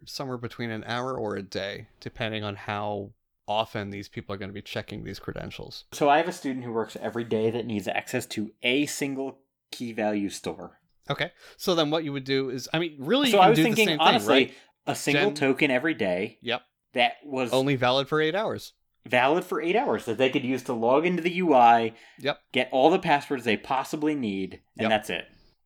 somewhere between an hour or a day, depending on how often these people are going to be checking these credentials. So I have a student who works every day that needs access to a single key value store. Okay. So then what you would do is I mean really. So I was do thinking thing, honestly, right? a single Gen... token every day. Yep. That was only valid for eight hours. Valid for eight hours that they could use to log into the UI. Yep. Get all the passwords they possibly need, and yep. that's it.